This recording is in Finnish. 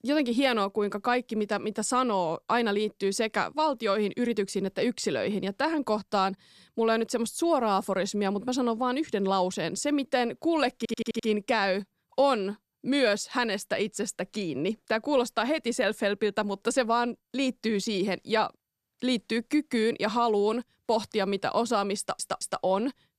jotenkin hienoa, kuinka kaikki mitä, mitä sanoo aina liittyy sekä valtioihin, yrityksiin että yksilöihin. Ja tähän kohtaan mulla on nyt semmoista suoraa aforismia, mutta mä sanon vaan yhden lauseen. Se, miten kullekin käy, on myös hänestä itsestä kiinni. Tämä kuulostaa heti self mutta se vaan liittyy siihen ja liittyy kykyyn ja haluun pohtia, mitä osaamista on,